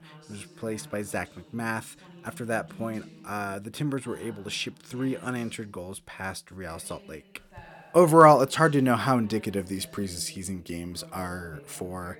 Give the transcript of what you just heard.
and was replaced by Zach McMath. After that point, uh, the Timbers were able to ship three unanswered goals past Real Salt Lake. Overall, it's hard to know how indicative these preseason games are for